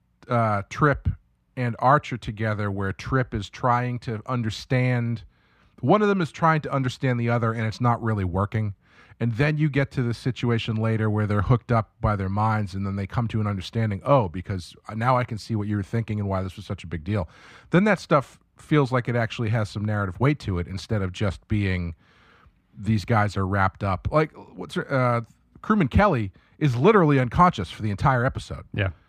uh, trip and Archer together, where Trip is trying to understand. One of them is trying to understand the other, and it's not really working. And then you get to the situation later where they're hooked up by their minds, and then they come to an understanding oh, because now I can see what you're thinking and why this was such a big deal. Then that stuff feels like it actually has some narrative weight to it instead of just being these guys are wrapped up. Like, what's uh, Crewman Kelly is literally unconscious for the entire episode. Yeah.